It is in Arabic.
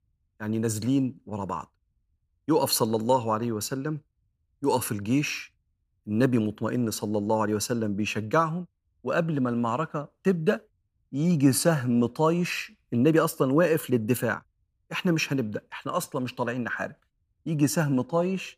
يعني نازلين وراء بعض. يقف صلى الله عليه وسلم يقف الجيش النبي مطمئن صلى الله عليه وسلم بيشجعهم وقبل ما المعركه تبدأ يجي سهم طايش النبي اصلا واقف للدفاع. احنا مش هنبدا احنا اصلا مش طالعين نحارب يجي سهم طايش